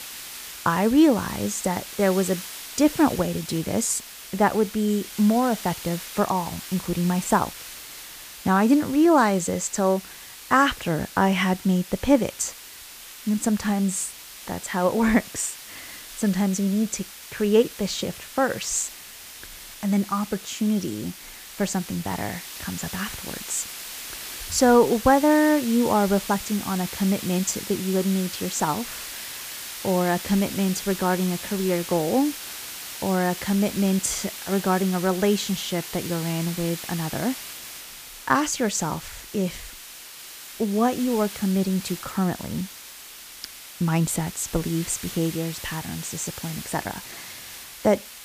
I realized that there was a different way to do this. That would be more effective for all, including myself. Now, I didn't realize this till after I had made the pivot. And sometimes that's how it works. Sometimes we need to create the shift first, and then opportunity for something better comes up afterwards. So, whether you are reflecting on a commitment that you had made to yourself or a commitment regarding a career goal, or a commitment regarding a relationship that you're in with another. Ask yourself if what you are committing to currently, mindsets, beliefs, behaviors, patterns, discipline, etc., that